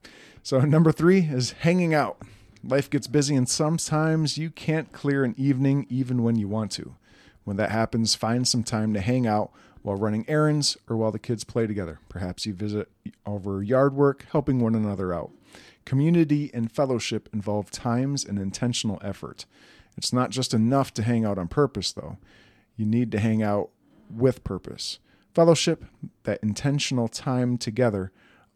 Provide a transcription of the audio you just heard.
So, number three is hanging out. Life gets busy, and sometimes you can't clear an evening even when you want to. When that happens, find some time to hang out while running errands or while the kids play together. Perhaps you visit over yard work, helping one another out. Community and fellowship involve times and intentional effort. It's not just enough to hang out on purpose, though. You need to hang out with purpose. Fellowship, that intentional time together,